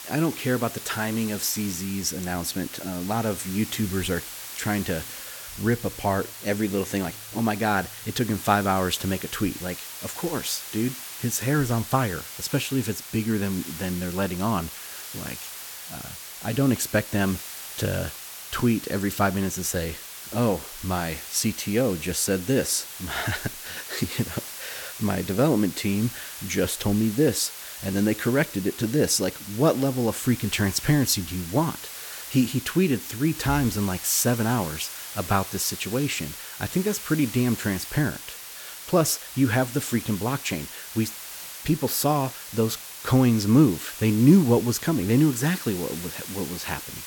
I don't care about the timing of CZ's announcement. A lot of YouTubers are trying to rip apart every little thing like oh my god it took him 5 hours to make a tweet like of course dude his hair is on fire especially if it's bigger than than they're letting on like uh i don't expect them to tweet every 5 minutes and say Oh, my CTO just said this. you know, my development team just told me this. And then they corrected it to this. Like, what level of freaking transparency do you want? He he tweeted three times in like seven hours about this situation. I think that's pretty damn transparent. Plus, you have the freaking blockchain. We people saw those coins move. They knew what was coming. They knew exactly what was what was